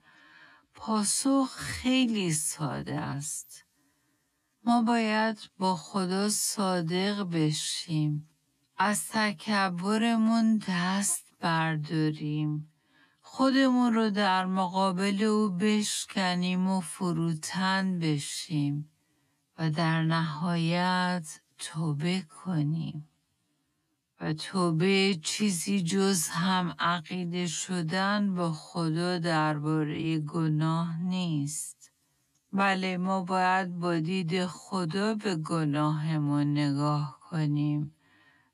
پاسخ خیلی ساده است. ما باید با خدا صادق بشیم، از تکبرمون دست برداریم، خودمون رو در مقابل او بشکنیم و فروتن بشیم. و در نهایت توبه کنیم و توبه چیزی جز هم عقیده شدن با خدا درباره گناه نیست بله ما باید با دید خدا به گناهمون نگاه کنیم